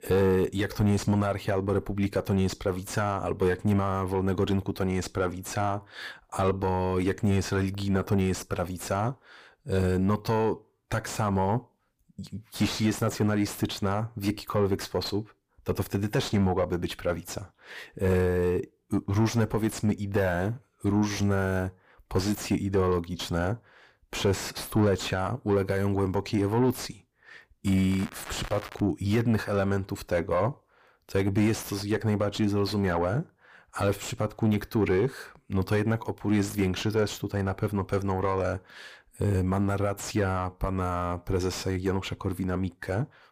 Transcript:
e, jak to nie jest monarchia albo republika, to nie jest prawica, albo jak nie ma wolnego rynku, to nie jest prawica, Albo jak nie jest religijna, to nie jest prawica, no to tak samo, jeśli jest nacjonalistyczna w jakikolwiek sposób, to to wtedy też nie mogłaby być prawica. Różne, powiedzmy, idee, różne pozycje ideologiczne przez stulecia ulegają głębokiej ewolucji. I w przypadku jednych elementów tego, to jakby jest to jak najbardziej zrozumiałe, ale w przypadku niektórych. No to jednak opór jest większy, też tutaj na pewno pewną rolę ma narracja pana prezesa Janusza Korwina Mikke,